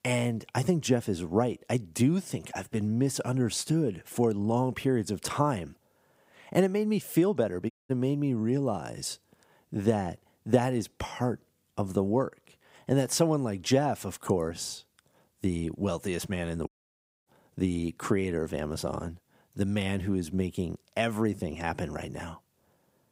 And I think Jeff is right. I do think I've been misunderstood for long periods of time. And it made me feel better because it made me realize that that is part of the work. And that someone like Jeff, of course, the wealthiest man in the the creator of Amazon, the man who is making everything happen right now,